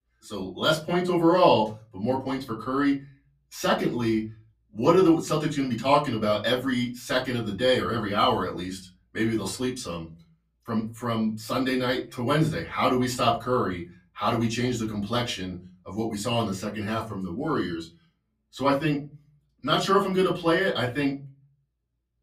so less points overall, but more points for Curry. Secondly what are the celtics going to be talking about every second of the day or every hour at least maybe they'll sleep some from, from sunday night to wednesday how do we stop curry how do we change the complexion of what we saw in the second half from the warriors so i think not sure if i'm going to play it i think